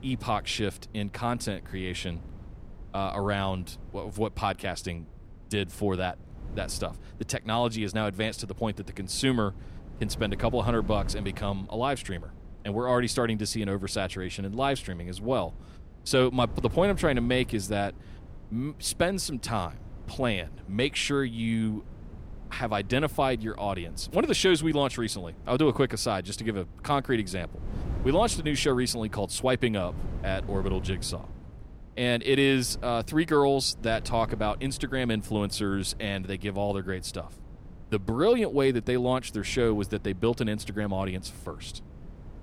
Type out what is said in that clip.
epoch shift in content creation uh, around what, what podcasting did for that that stuff. The technology is now advanced to the point that the consumer can spend a couple of hundred bucks and become a live streamer. And we're already starting to see an oversaturation in live streaming as well. So, my, the point I'm trying to make is that m- spend some time, plan, make sure you have identified your audience. One of the shows we launched recently, I'll do a quick aside just to give a concrete example. We launched a new show recently called Swiping Up at Orbital Jigsaw. And it is uh, three girls that talk about Instagram influencers and they give all their great stuff. The brilliant way that they launched their show was that they built an Instagram audience first.